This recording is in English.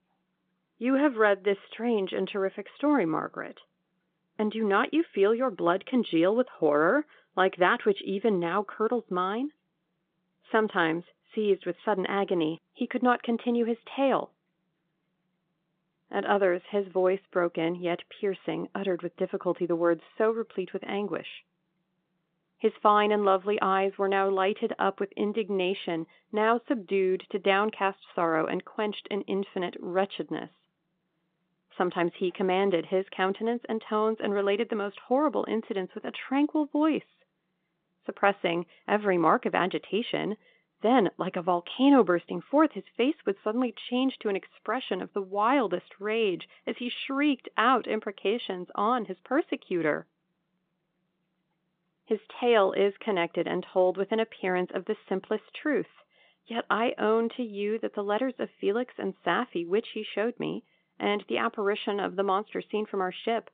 you have read this strange and terrific story, Margaret, and do not you feel your blood congeal with horror like that which even now curdles mine? Sometimes, seized with sudden agony, he could not continue his tale. At others, his voice, broken yet piercing, uttered with difficulty the words so replete with anguish. His fine and lovely eyes were now lighted up with indignation, now subdued to downcast sorrow and quenched in infinite wretchedness. Sometimes he commanded his countenance and tones and related the most horrible incidents with a tranquil voice. Suppressing every mark of agitation, then, like a volcano bursting forth, his face would suddenly change to an expression of the wildest rage as he shrieked out imprecations on his persecutor. His tale is connected and told with an appearance of the simplest truth, yet I own to you that the letters of Felix and Sapphie, which he showed me, and the apparition of the monster seen from our ship,